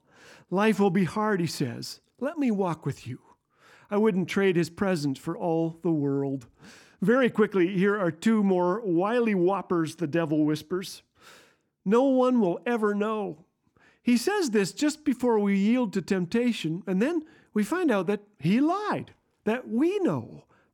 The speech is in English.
"life will be hard," he says. Let me walk with you. I wouldn't trade his presence for all the world. Very quickly, here are two more wily whoppers the devil whispers. No one will ever know. He says this just before we yield to temptation, and then we find out that he lied, that we know,